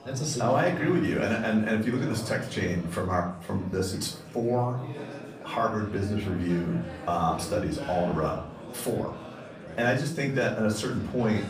that's a. Significant oh, I agree change. with you. And and and if you look at this text chain from our from this, it's four harvard business review um, studies all in a row four right. and i just think that at a certain point